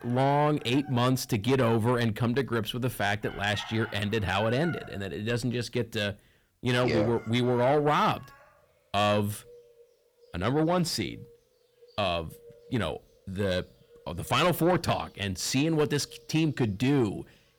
long eight months to get over and come to grips with the fact that last year ended how it ended, and that it doesn't just get to, you know, yeah. we were we were all robbed of a number one seed, of you know the. Oh, the final four talk and seeing what this team could do